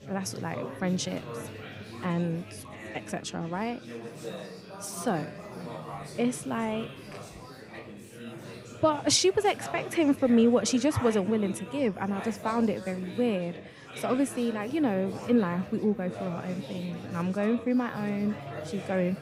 that's what like friendships and etc right so it's like but she was expecting from me what she just wasn't willing to give. And I just found it very weird. So, obviously, like, you know, in life, we all go through our own things. And I'm going through my own. She's going